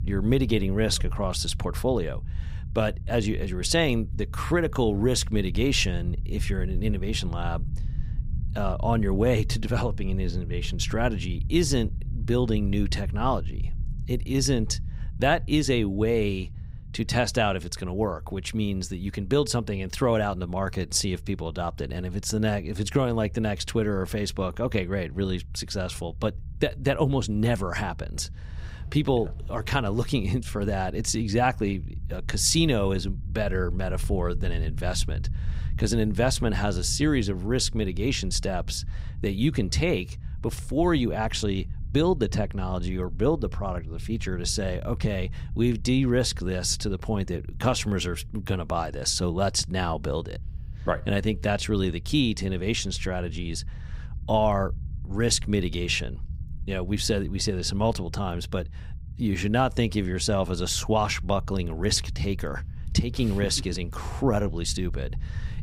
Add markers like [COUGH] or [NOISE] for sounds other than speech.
you're mitigating risk across this portfolio. But as you as you were saying, the critical risk mitigation if you're in an innovation lab. Uh, on your way to developing an innovation strategy isn't building new technology it isn't that is a way to test out if it's going to work which means that you can build something and throw it out in the market and see if people adopt it and if it's the next if it's growing like the next twitter or facebook okay great really successful but that that almost never happens people are kind of looking in for that it's exactly a casino is a better metaphor than an investment because an investment has a series of risk mitigation steps that you can take before you actually build the technology or build the product or the feature to say okay we've de-risked this to the point that customers are going to buy this so let's now build it right and i think that's really the key to innovation strategies are risk mitigation yeah, you know, we've said we say this multiple times, but you should not think of yourself as a swashbuckling risk taker. Taking risk [LAUGHS] is incredibly stupid.